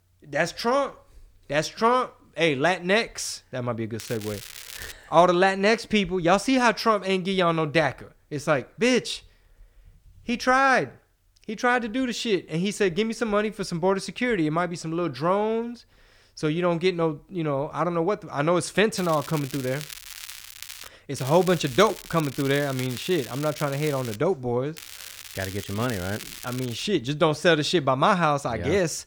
Trump. That's Trump. Hey, Latinx. That might be a good segue. All the Latinx people, y'all see how Trump ain't give y'all no DACA. It's like, bitch. He tried. He tried to do the shit. And he said, give me some money for some border security. It might be some little drones. So you don't get no, you know, I don't know what. The, I know it's fentanyl coming through there. It's a whole bunch of dope coming through there. I mean, shit. I'm not trying to hate on the dope boys. Gotta get your money, right? I mean, shit, just don't sell the shit by my house, I yeah. guess.